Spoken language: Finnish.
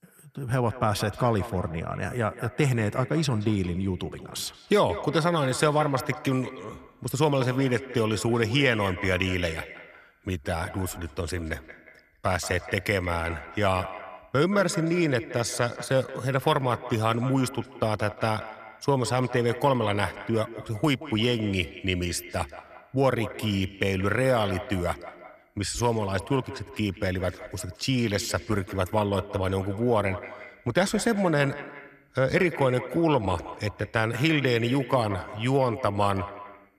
he ovat päässeet Kaliforniaan ja, ja, ja tehneet aika ison diilin YouTubingassa. kanssa. Joo, kuten sanoin, niin se on varmastikin musta suomalaisen viidetteollisuuden hienoimpia diilejä, mitä Doodsonit on sinne päässeet tekemään ja mä ymmärsin niin, että tässä se heidän formaattihan muistuttaa tätä Suomessa MTV3 nähtyä huippujengi nimistä, vuorikiipeily, reaalityö, missä suomalaiset julkiset kiipeilivät, usein Chiilessä pyrkivät valloittamaan jonkun vuoren. Mutta tässä on semmoinen erikoinen kulma, että tämän Hildeen Jukan juontaman